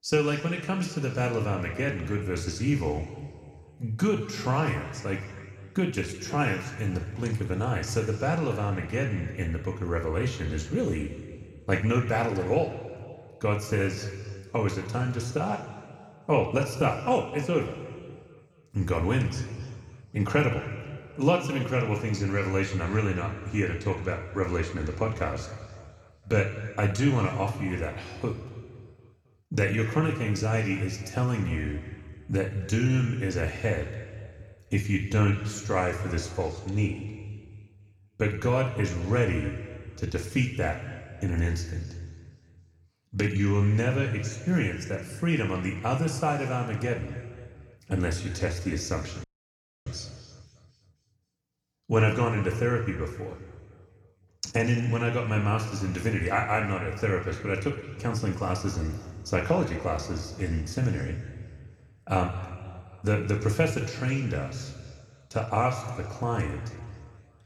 So, like, when it comes to the battle of Armageddon, good versus evil, good triumphs, like good just triumphs in the blink of an eye. So, the battle of Armageddon in the book of Revelation is really like no battle at all. God says, Oh, is it time to start? Oh, let's start. Oh, it's over. And God wins. Incredible. Lots of incredible things in Revelation. I'm really not here to talk about Revelation in the podcast, but. I do want to offer you that hope that your chronic anxiety is telling you that doom is ahead if you don't strive for this false need. But God is ready to defeat that in an instant. But you will never experience that freedom on the other side of Armageddon unless you test the assumptions. When I've gone into therapy before, and then when I got my masters in divinity, I, I'm not a therapist, but I took counseling classes and psychology classes in seminary. Um, the the professor trained us to ask the client,